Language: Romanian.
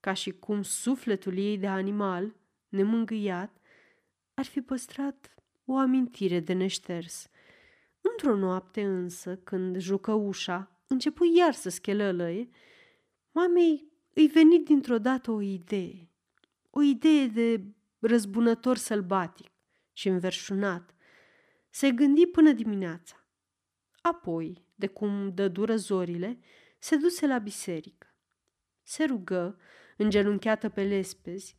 ca și cum sufletul ei de animal, nemângâiat, ar fi păstrat o amintire de neșters. Într-o noapte însă, când jucă ușa, începu iar să schelălăie, mamei îi venit dintr-o dată o idee, o idee de răzbunător sălbatic și înverșunat. Se gândi până dimineața. Apoi, de cum dă dură zorile, se duse la biserică. Se rugă, îngeruncheată pe lespezi,